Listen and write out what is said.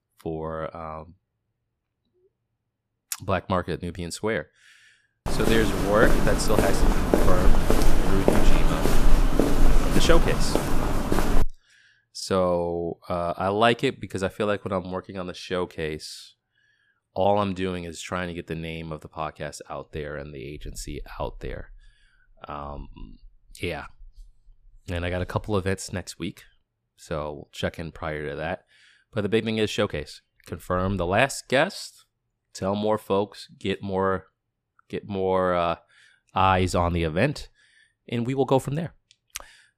for um, Black Market Nubian Square. So, there's work that still has to be confirmed through Ujima and the showcase. So, uh, I like it because I feel like when I'm working on the showcase, all I'm doing is trying to get the name of the podcast out there and the agency out there. Um yeah. And I got a couple of events next week. So we'll check in prior to that. But the big thing is showcase. Confirm the last guest, tell more folks, get more get more uh eyes on the event, and we will go from there.